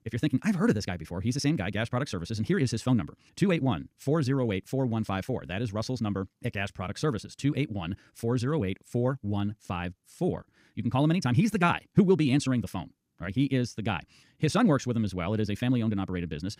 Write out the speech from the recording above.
if you're thinking, I've heard of this guy before, he's the same guy, Gas Product Services. And here is his phone number 281 408 4154. That is Russell's number. At Gas Product Services, 281 408 4154. You can call him anytime. He's the guy who will be answering the phone. All right. He is the guy. His son works with him as well. It is a family owned and operated business.